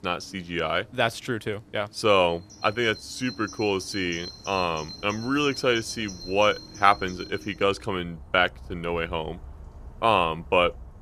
not CGI. That's true too. Yeah. So I think it's super cool to see. Um, I'm really excited to see what happens if he does come in back to No Way Home. Um, but